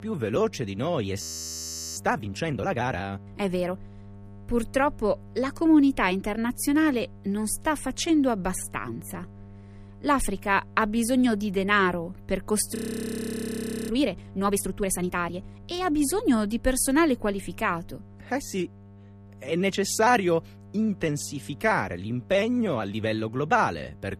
veloce di noi e sta vincendo la gara. È vero. Purtroppo la comunità internazionale non sta facendo abbastanza. L'Africa ha bisogno di denaro per costruire nuove strutture sanitarie e ha bisogno di personale qualificato. Eh sì, è necessario intensificare l'impegno a livello globale per